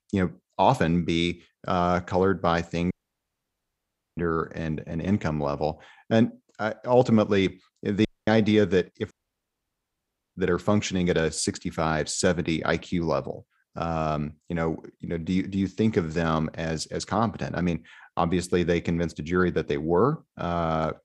you know, often be uh, colored by things gender and an income level, and uh, ultimately the idea that if that are functioning at a 65, 70 IQ level. Um, you know, you know. Do you do you think of them as as competent? I mean, obviously they convinced a jury that they were uh,